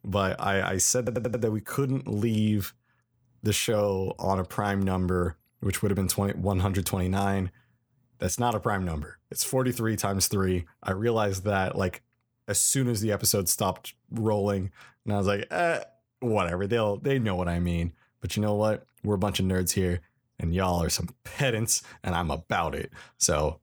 but i, I said that we couldn't leave the show on a prime number which would have been 20, 129. that's not a prime number it's 43 times three i realized that like as soon as the episode stopped rolling and I was like uh eh. Whatever they'll, they know what I mean, but you know what? We're a bunch of nerds here, and y'all are some pedants, and I'm about it, so